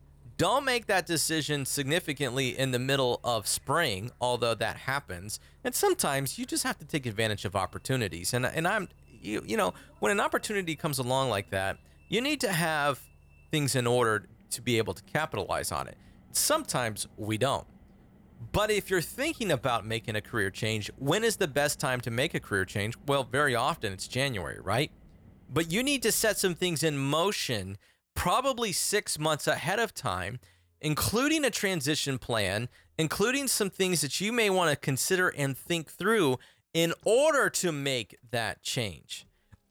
don't make that decision significantly in the middle of spring although that happens and sometimes you just have to take advantage of opportunities and, and i'm you, you know when an opportunity comes along like that you need to have things in order to be able to capitalize on it sometimes we don't but if you're thinking about making a career change, when is the best time to make a career change? Well, very often it's January, right? But you need to set some things in motion probably six months ahead of time, including a transition plan, including some things that you may want to consider and think through in order to make that change.